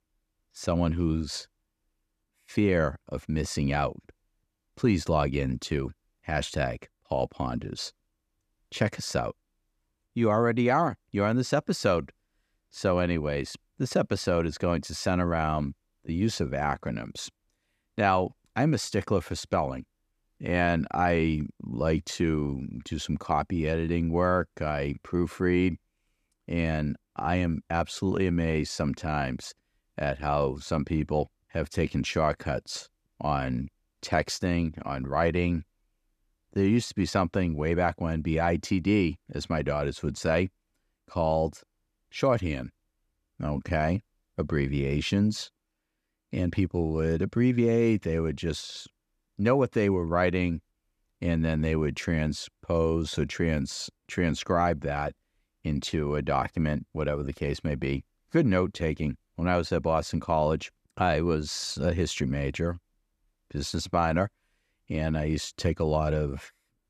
someone who's fear of missing out, please log in to hashtag Paul Ponders. Check us out. You already are, you're on this episode. So anyways, this episode is going to center around the use of acronyms. Now I'm a stickler for spelling and I like to do some copy editing work. I proofread and I am absolutely amazed sometimes at how some people have taken shortcuts on texting, on writing. There used to be something way back when, BITD, as my daughters would say, called shorthand, okay, abbreviations. And people would abbreviate, they would just know what they were writing, and then they would transpose or trans- transcribe that into a document, whatever the case may be. Good note taking when i was at boston college i was a history major business minor and i used to take a lot of